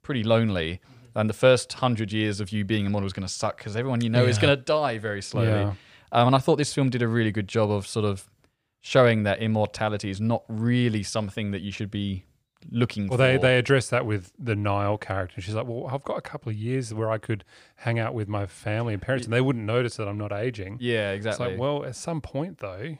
pretty lonely. And the first hundred years of you being immortal is gonna suck because everyone you know yeah. is gonna die very slowly. Yeah. Um, and I thought this film did a really good job of sort of showing that immortality is not really something that you should be looking well, for. Well, they they address that with the Nile character. She's like, "Well, I've got a couple of years where I could hang out with my family and parents, and they wouldn't notice that I'm not aging." Yeah, exactly. It's like, Well, at some point though,